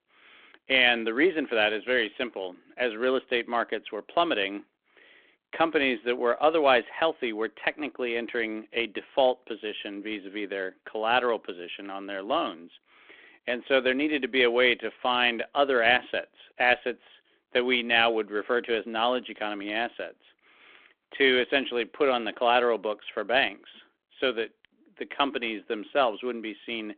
And the reason for that is very simple. As real estate markets were plummeting, Companies that were otherwise healthy were technically entering a default position vis a vis their collateral position on their loans. And so there needed to be a way to find other assets, assets that we now would refer to as knowledge economy assets, to essentially put on the collateral books for banks so that the companies themselves wouldn't be seen